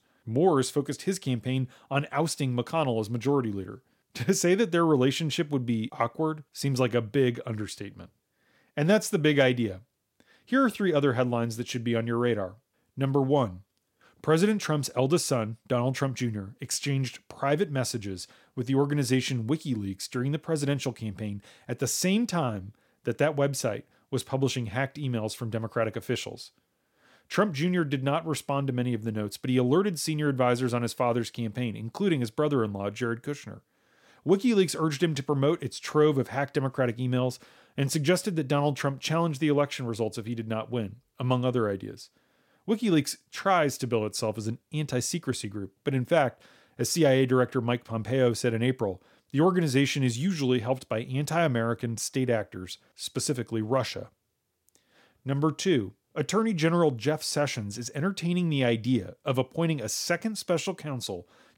Moore's focused his campaign on ousting McConnell as majority leader. To say that their relationship would be awkward seems like a big understatement. And that's the big idea. Here are three other headlines that should be on your radar. Number one President Trump's eldest son, Donald Trump Jr., exchanged private messages with the organization WikiLeaks during the presidential campaign at the same time that that website, was publishing hacked emails from Democratic officials. Trump Jr. did not respond to many of the notes, but he alerted senior advisors on his father's campaign, including his brother in law, Jared Kushner. WikiLeaks urged him to promote its trove of hacked Democratic emails and suggested that Donald Trump challenge the election results if he did not win, among other ideas. WikiLeaks tries to bill itself as an anti secrecy group, but in fact, as CIA Director Mike Pompeo said in April, the organization is usually helped by anti American state actors, specifically Russia. Number two, Attorney General Jeff Sessions is entertaining the idea of appointing a second special counsel